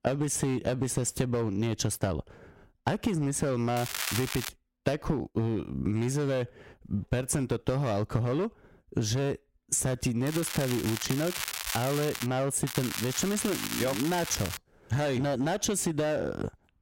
Aby, si, aby sa s tebou niečo stalo. Aký zmysel má vypiť takú uh, mizové percento toho alkoholu, že sa ti nedostaví účinok, ale mal si ten... Vieš, čo myslím? Jo. Na čo? Hej. Na, na čo si da,